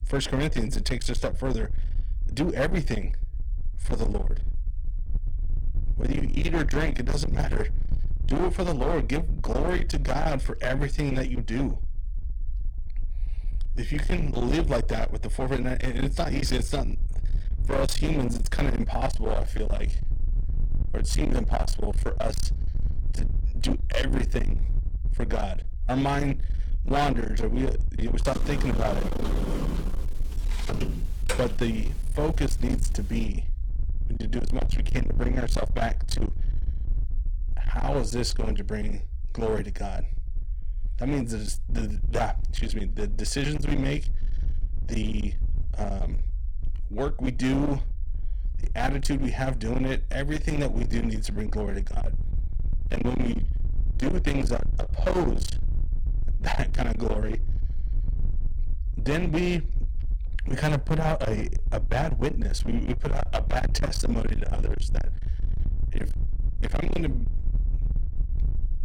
First Corinthians, it takes it a step further do everything. For the Lord. Whether you eat or drink, it doesn't matter. Do it for the Lord. Give glory to God for everything that you do. If you can live like that with the forefront, and it's not easy. It's not for us humans. It's kind of impossible. I feel like, or it seems impossible for us to do everything for God. Our mind wanders. Or we you know, we stop thinking about it. But the focus needs to be. We need to do as much as we can to bring ourselves back to how is this going to bring glory to God? That means the that excuse me the decisions we make, the um, work we do, the attitude we have doing it, everything that we do needs to bring glory to God. And when we do things that oppose that kind of glory, then we. We kind of put out a, a bad witness. We we put out a bad testimony to others that if if I'm gonna